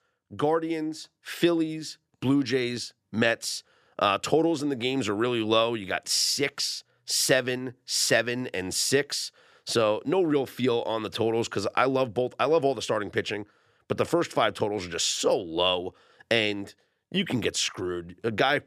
Guardians, Phillies, Blue Jays, Mets. Uh, totals in the games are really low you got six seven seven and six so no real feel on the totals because i love both i love all the starting pitching but the first five totals are just so low and you can get screwed a guy